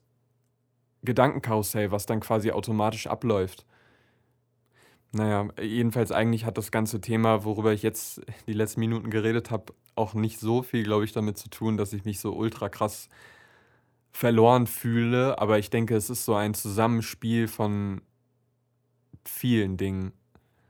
Gedankenkarussell, was dann quasi automatisch abläuft. Naja, jedenfalls eigentlich hat das ganze Thema, worüber ich jetzt die letzten Minuten geredet habe, auch nicht so viel, glaube ich, damit zu tun, dass ich mich so ultra krass verloren fühle. Aber ich denke, es ist so ein Zusammenspiel von vielen Dingen.